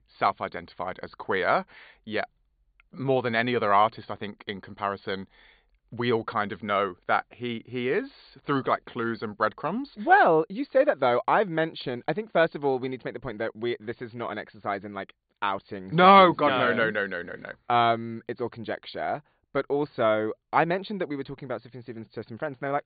self-identified as queer yet more than any other artist i think in comparison we all kind of know that he, he is through like clues and breadcrumbs well you say that though i've mentioned i think first of all we need to make the point that we this is not an exercise in like outings no stevens god no, no no no no no um it's all conjecture but also i mentioned that we were talking about stephen stevens to some friends and they're